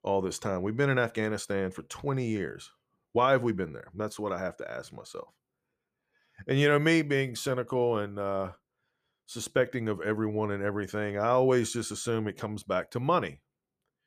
all this time? We've been in Afghanistan for 20 years. Why have we been there? That's what I have to ask myself. And you know, me being cynical and uh suspecting of everyone and everything, I always just assume it comes back to money.